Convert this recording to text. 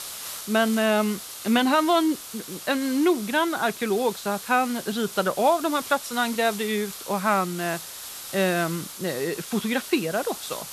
Men, eh, men han var en, en noggrann arkeolog så att han ritade av de här platserna han grävde ut och han eh, Eh, fotograferade också.